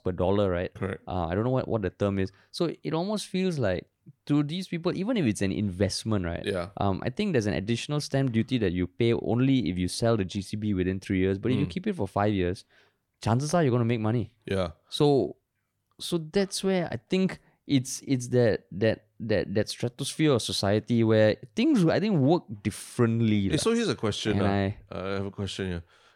per dollar, right? Correct. Uh, I don't know what, what the term is. So it almost feels like to these people, even if it's an investment, right? Yeah. Um, I think there's an additional stamp duty that you pay only if you sell the GCB within three years but mm. if you keep it for five years, chances are you're going to make money. Yeah. So, so that's where I think it's it's that, that that that stratosphere of society where things I think work differently. Hey, so here's a question. Uh, I, uh, I have a question here.